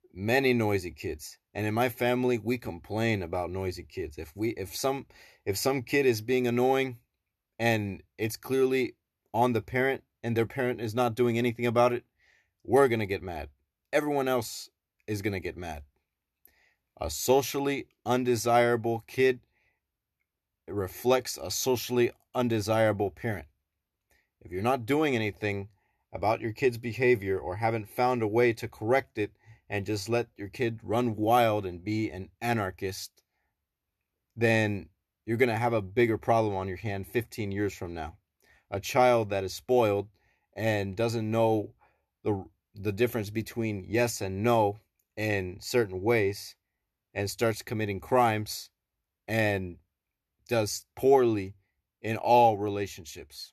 many noisy kids and in my family we complain about noisy kids. If we if some if some kid is being annoying and it's clearly on the parent and their parent is not doing anything about it, we're gonna get mad. Everyone else is gonna get mad. A socially undesirable kid reflects a socially undesirable parent. If you're not doing anything about your kid's behavior or haven't found a way to correct it and just let your kid run wild and be an anarchist, then you're gonna have a bigger problem on your hand 15 years from now a child that is spoiled and doesn't know the the difference between yes and no in certain ways and starts committing crimes and does poorly in all relationships